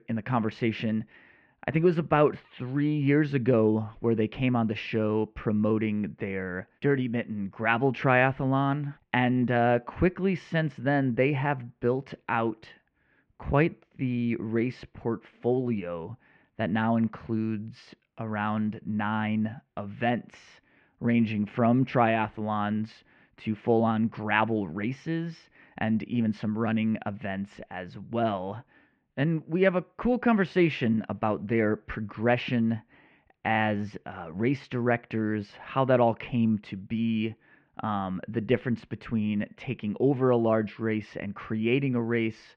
in the conversation, I think it was about three years ago where they came on the show promoting their Dirty Mitten Gravel Triathlon. And uh, quickly since then, they have built out quite the race portfolio that now includes around nine events, ranging from triathlons to full on gravel races. And even some running events as well. And we have a cool conversation about their progression as uh, race directors, how that all came to be, um, the difference between taking over a large race and creating a race,